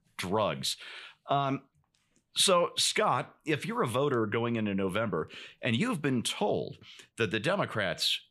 drugs. Um, so, Scott, if you're a voter going into November and you've been told that the Democrats,